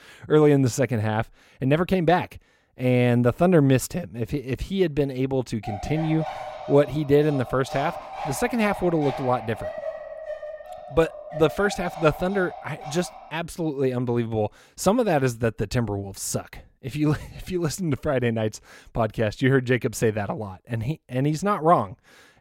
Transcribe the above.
early in the second half and never came back. And the Thunder missed him. If he, if he had been able to continue what he did in the first half, the second half would have looked a lot different. But the first half, the Thunder I, just absolutely unbelievable. Some of that is that the Timberwolves suck. If you if you listen to Friday Nights podcast, you heard Jacob say that a lot, and he and he's not wrong.